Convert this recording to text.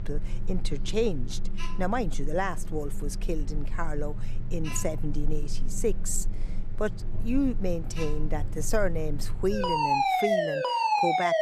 interchanged. Now, mind you, the last wolf was killed in Carlow in 1786. But you maintain that the surnames Whelan and Feelin go back